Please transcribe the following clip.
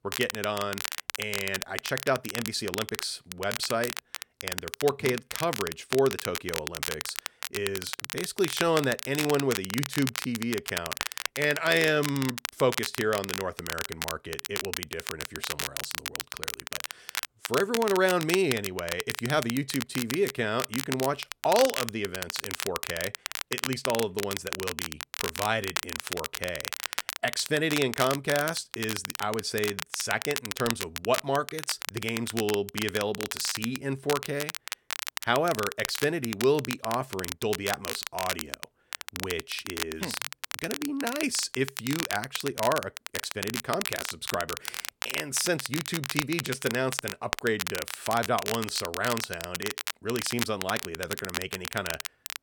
we're getting it on. And I checked out the NBC Olympics website, and their 4K coverage for the Tokyo Olympics is basically showing that anyone with a YouTube TV account, and I am focused here on the North American market, it will be different if you're somewhere else in the world, clearly. But for everyone around me, anyway, if you have a YouTube TV account, you can watch all of the events in 4K, at least all of the ones that will be provided in 4K. Xfinity and Comcast is, I would say second in terms of what markets the games will be available to see in 4k. However, Xfinity will be offering Dolby Atmos audio, which is hmm. gonna be nice if you actually are a Xfinity Comcast subscriber. And since YouTube TV just announced an upgrade to 5.1 surround Sound, it really seems unlikely that they're going to make any kind of